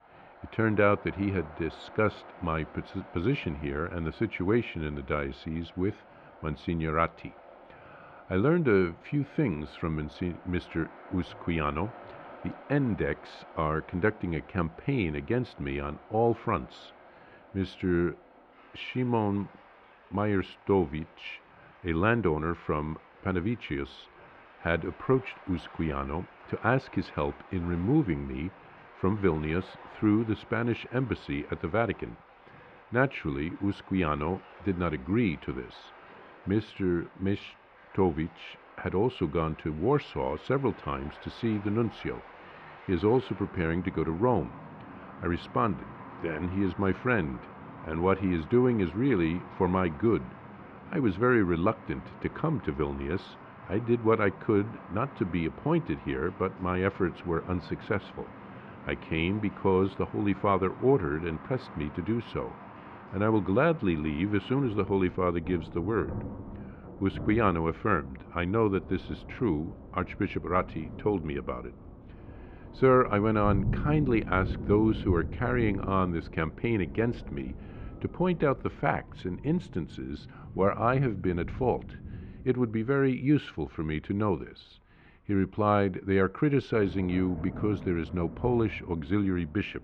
it turned out that he had discussed my pos- position here and the situation in the diocese with Monsignorati. i learned a few things from Monsignor- mr usquiano the index are conducting a campaign against me on all fronts mr Shimon meyerstovic a landowner from Panovicius had approached Usquiano to ask his help in removing me from Vilnius through the Spanish embassy at the Vatican. Naturally, Usquiano did not agree to this. Mr. Mishtovich had also gone to Warsaw several times to see the nuncio. He is also preparing to go to Rome. I responded, Then he is my friend, and what he is doing is really for my good. I was very reluctant to come to Vilnius. I did what I could not to be appointed here, but my efforts were unsuccessful. I came because the Holy Father ordered and pressed me to do so, and I will gladly leave as soon as the Holy Father gives the word. Usquiano affirmed. I know that this is true. Archbishop Ratti told me about it. Sir, I went on, kindly ask those who are carrying on this campaign against me to point out the facts and instances where i have been at fault it would be very useful for me to know this he replied they are criticizing you because there is no polish auxiliary